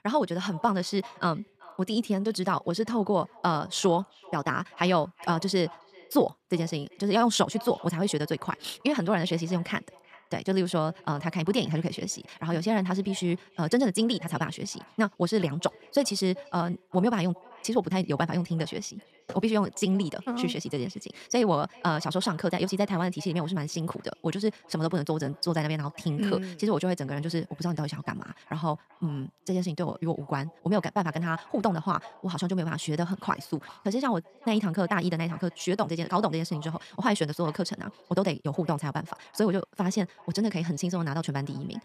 然后我觉得很棒的是，嗯，我第一天就知道我是透过呃说表达，还有呃就是做这件事情，就是要用手去做，我才会学的最快。因为很多人的学习是用看的。对，就例如说，呃，他看一部电影，他就可以学习。然后有些人他是必须，呃，真正的经历他才有办法学习。那我是两种，所以其实，呃，我没有办法用，其实我不太有办法用听的学习，我必须用经历的去学习这件事情、哦。所以我，呃，小时候上课在，在尤其在台湾的体系里面，我是蛮辛苦的。我就是什么都不能做，我只能坐在那边然后听课、嗯。其实我就会整个人就是，我不知道你到底想要干嘛，然后。嗯，这件事情对我与我无关，我没有感办法跟他互动的话，我好像就没有办法学的很快速。可是像我那一堂课，大一的那一堂课，学懂这件、搞懂这件事情之后，我后来选的所有的课程啊，我都得有互动才有办法。所以我就发现，我真的可以很轻松的拿到全班第一名